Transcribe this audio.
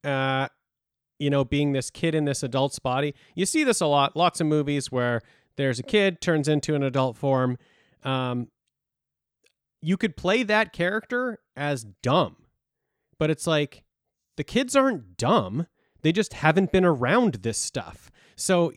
uh, you know, being this kid in this adult's body. You see this a lot, lots of movies where there's a kid turns into an adult form. Um, you could play that character as dumb but it's like the kids aren't dumb they just haven't been around this stuff so